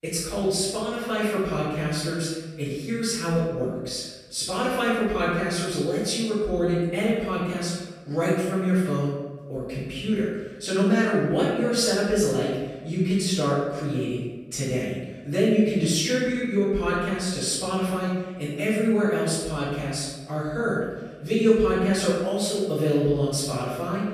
It's called Spotify for Podcasters, and here's how it works Spotify for Podcasters lets you record and edit podcasts right from your phone or computer. So no matter what your setup is like, you can start creating today. Then you can distribute your podcast to Spotify and everywhere else podcasts are heard. Video podcasts are also available on Spotify.